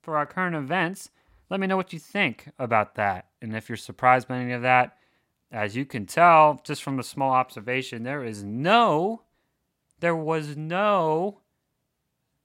for our current events. Let me know what you think about that, and if you're surprised by any of that. As you can tell, just from a small observation, there is no, there was no